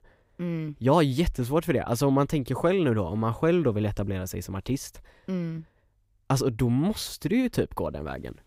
Jag har jättesvårt för det, alltså om man tänker själv nu då, om man själv då vill etablera sig som artist, mm. alltså då måste du ju typ gå den vägen.